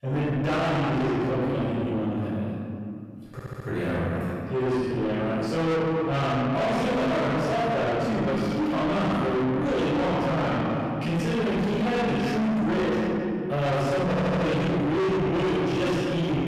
and then dying because a coconut hit you on the head. Pretty ironic. It is pretty ironic. So, um, August Engelhardt himself died too, but he hung on for a really long time, considering he had the true grit of somebody who really would have just eating,